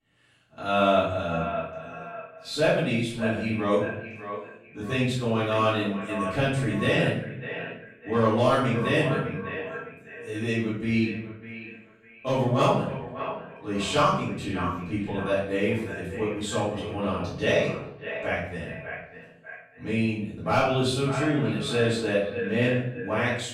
seventies uh, um, when he wrote, the things going on in in the country then were alarming then, but they, they would be. Overwhelmingly shocking to the people of that day if, if what we saw was going on today back then. I mean, the Bible is so true when it says that men wax